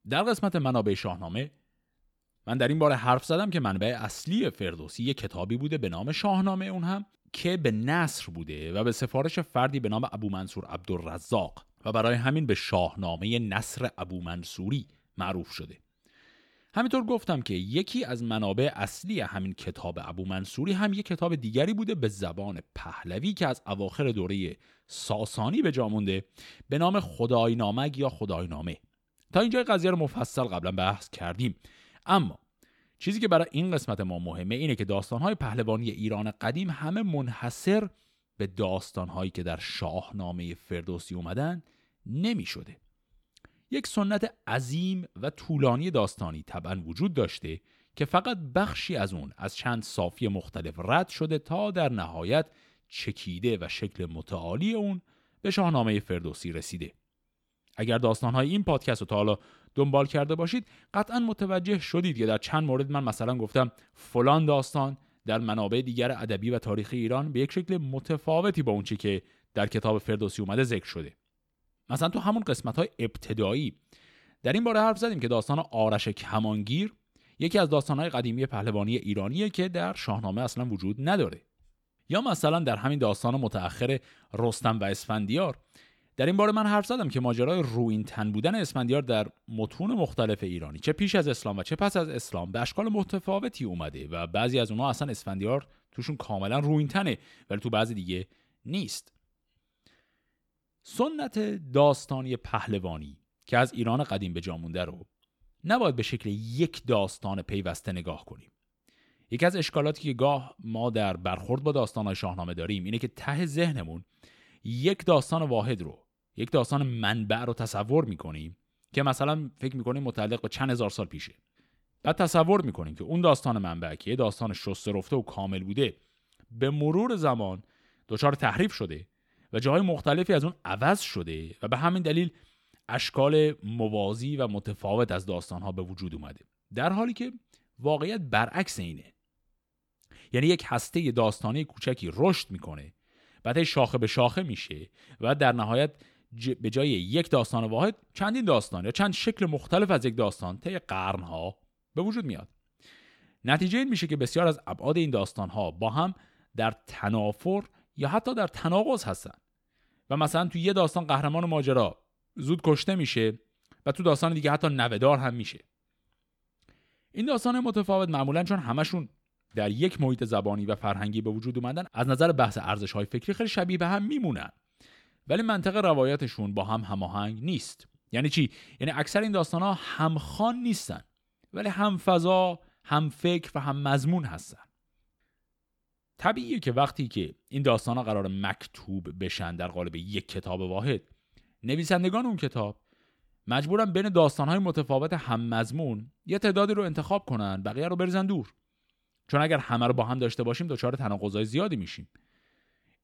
در قسمت منابع شاهنامه من در این باره حرف زدم که منبع اصلی فردوسی یه کتابی بوده به نام شاهنامه اون هم که به نصر بوده و به سفارش فردی به نام ابو منصور عبدالرزاق و برای همین به شاهنامه نصر ابو منصوری معروف شده همینطور گفتم که یکی از منابع اصلی همین کتاب ابو منصوری هم یک کتاب دیگری بوده به زبان پهلوی که از اواخر دوره ساسانی به جا مونده به نام خدای یا خداینامه. تا اینجا قضیه رو مفصل قبلا بحث کردیم اما چیزی که برای این قسمت ما مهمه اینه که داستانهای پهلوانی ایران قدیم همه منحصر به داستانهایی که در شاهنامه فردوسی اومدن نمی شده. یک سنت عظیم و طولانی داستانی طبعا وجود داشته که فقط بخشی از اون از چند صافی مختلف رد شده تا در نهایت چکیده و شکل متعالی اون به شاهنامه فردوسی رسیده اگر داستانهای این پادکست رو تا حالا دنبال کرده باشید قطعا متوجه شدید که در چند مورد من مثلا گفتم فلان داستان در منابع دیگر ادبی و تاریخی ایران به یک شکل متفاوتی با اونچه که در کتاب فردوسی اومده ذکر شده مثلا تو همون قسمت های ابتدایی در این باره حرف زدیم که داستان آرش کمانگیر یکی از داستان های قدیمی پهلوانی ایرانیه که در شاهنامه اصلا وجود نداره یا مثلا در همین داستان متأخر رستم و اسفندیار در این باره من حرف زدم که ماجرای روین بودن اسفندیار در متون مختلف ایرانی چه پیش از اسلام و چه پس از اسلام به اشکال متفاوتی اومده و بعضی از اونها اصلا اسفندیار توشون کاملا روین ولی تو بعضی دیگه نیست سنت داستانی پهلوانی که از ایران قدیم به جامونده رو نباید به شکل یک داستان پیوسته نگاه کنیم یکی از اشکالاتی که گاه ما در برخورد با داستان شاهنامه داریم اینه که ته ذهنمون یک داستان واحد رو یک داستان منبع رو تصور میکنیم که مثلا فکر میکنیم متعلق به چند هزار سال پیشه بعد تصور میکنیم که اون داستان منبع که داستان شسته رفته و کامل بوده به مرور زمان دچار تحریف شده و جاهای مختلفی از اون عوض شده و به همین دلیل اشکال موازی و متفاوت از داستانها به وجود اومده در حالی که واقعیت برعکس اینه یعنی یک هسته داستانی کوچکی رشد میکنه بعد شاخه به شاخه میشه و در نهایت به جای یک داستان واحد چندین داستان یا چند شکل مختلف از یک داستان طی قرن به وجود میاد نتیجه این میشه که بسیار از ابعاد این داستان با هم در تنافر یا حتی در تناقض هستن و مثلا تو یه داستان قهرمان و ماجرا زود کشته میشه و تو داستان دیگه حتی نوهدار هم میشه این داستان متفاوت معمولا چون همشون در یک محیط زبانی و فرهنگی به وجود اومدن از نظر بحث ارزش های فکری خیلی شبیه به هم میمونن ولی منطق روایتشون با هم هماهنگ نیست یعنی چی یعنی اکثر این داستان ها همخوان نیستن ولی هم فضا هم فکر و هم مضمون هستن طبیعیه که وقتی که این داستان ها قرار مکتوب بشن در قالب یک کتاب واحد نویسندگان اون کتاب مجبورن بین داستان های متفاوت هم مضمون یه تعدادی رو انتخاب کنن بقیه رو برزن دور چون اگر همه رو با هم داشته باشیم دچار تناقضای زیادی میشیم